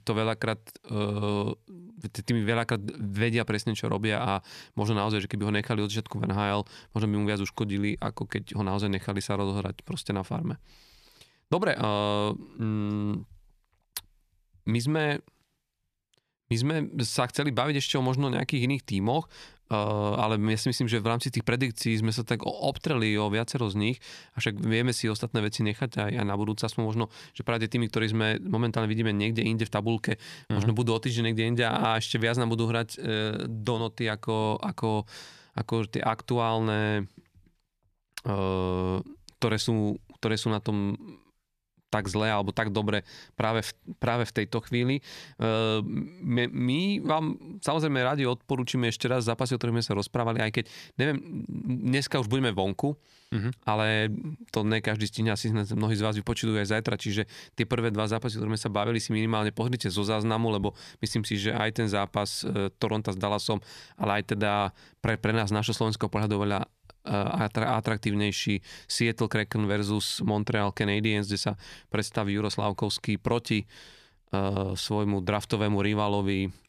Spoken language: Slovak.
to veľakrát, uh, týmy veľakrát vedia presne, čo robia a možno naozaj, že keby ho nechali od začiatku v NHL, možno by mu viac uškodili, ako keď ho naozaj nechali sa rozhrať proste na farme. Dobre, uh, mm, my, sme, my sme sa chceli baviť ešte o možno nejakých iných tímoch, Uh, ale ja si myslím, že v rámci tých predikcií sme sa tak obtreli o viacero z nich, avšak vieme si ostatné veci nechať aj, aj na som možno, že práve tí, ktorí sme momentálne vidíme niekde inde v tabulke, uh-huh. možno budú o týždeň niekde inde a ešte viac nám budú hrať uh, do noty ako, ako, ako tie aktuálne, uh, ktoré, sú, ktoré sú na tom tak zle alebo tak dobre práve v, práve v tejto chvíli. E, my, my vám samozrejme radi odporúčime ešte raz zápasy, o ktorých sme sa rozprávali, aj keď, neviem, dneska už budeme vonku, mm-hmm. ale to ne každý stíň, asi mnohí z vás vypočídujú aj zajtra, čiže tie prvé dva zápasy, o ktorých sme sa bavili, si minimálne pozrite zo záznamu, lebo myslím si, že aj ten zápas e, Toronta s som ale aj teda pre, pre nás našo slovenského pohľadu veľa atraktívnejší Seattle Kraken versus Montreal Canadiens, kde sa predstaví Juroslavkovský proti uh, svojmu draftovému rivalovi